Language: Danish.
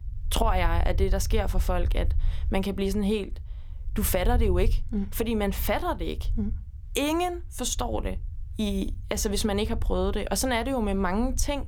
tror jeg, at det, der sker for folk, at man kan blive sådan helt, du fatter det jo ikke. Mm. Fordi man fatter det ikke. Mm. Ingen forstår det. I, altså hvis man ikke har prøvet det. Og sådan er det jo med mange ting,